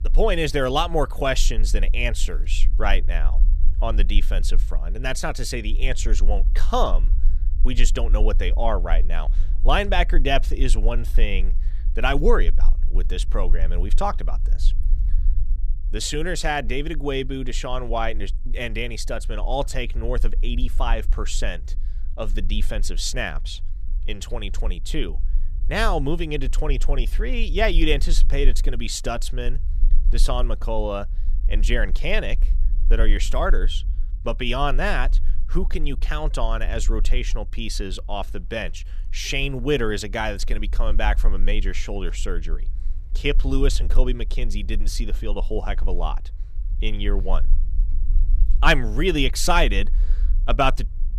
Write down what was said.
the point is there are a lot more questions than answers right now on the defensive front. And that's not to say the answers won't come. We just don't know what they are right now. Linebacker depth is one thing that I worry about with this program, and we've talked about this. The Sooners had David Agwebu, Deshaun White, and Danny Stutzman all take north of eighty five percent of the defensive snaps in twenty twenty two. Now moving into twenty twenty three, yeah, you'd anticipate it's going to be Stutzman, Desan McCullough, and Jaron Kanick. That are your starters, but beyond that, who can you count on as rotational pieces off the bench? Shane Witter is a guy that's going to be coming back from a major shoulder surgery. Kip Lewis and Kobe McKenzie didn't see the field a whole heck of a lot in year one. I'm really excited about the